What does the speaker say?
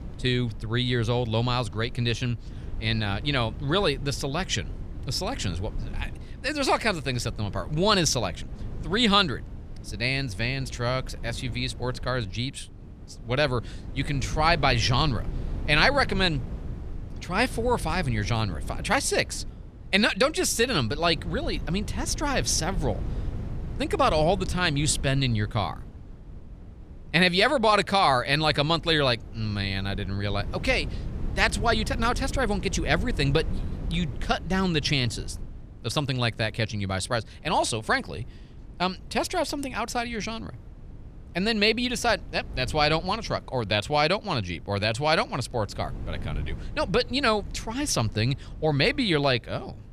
two three years old low miles great condition and uh, you know really the selection the selection is what I, there's all kinds of things to set them apart. One is selection 300 sedans, vans, trucks, SUVs, sports cars, Jeeps, whatever you can try by genre. And I recommend try four or five in your genre, five, try six. And not, don't just sit in them, but like really, I mean, test drive several. Think about all the time you spend in your car. And have you ever bought a car and like a month later, you're like, man, I didn't realize, okay. That's why you t- now test drive won't get you everything but y- you'd cut down the chances of something like that catching you by surprise and also frankly um, test drive something outside of your genre and then maybe you decide yep, eh, that's why I don't want a truck or that's why I don't want a jeep or that's why I don't want a sports car but I kind of do no but you know try something or maybe you're like oh